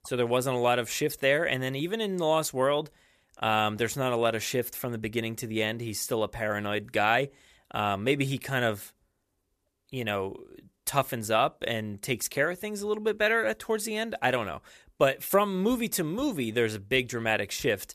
so there wasn't a lot of shift there. And then even in the Lost World, um, there's not a lot of shift from the beginning to the end. He's still a paranoid guy. Um, Maybe he kind of, you know, toughens up and takes care of things a little bit better towards the end. I don't know. But from movie to movie there's a big dramatic shift,